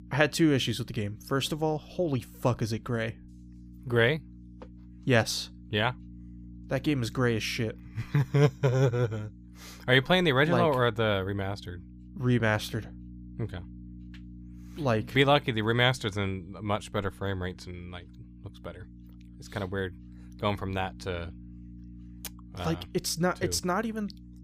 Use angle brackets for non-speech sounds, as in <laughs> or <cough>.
I had two issues with the game. First of all, holy fuck, is it gray? Gray? Yes. Yeah. That game is gray as shit. <laughs> are you playing the original like, or the remastered? Remastered. Okay. Like, be lucky. The remasters in much better frame rates and like looks better. It's kind of weird going from that to uh, like it's not. Two. It's not even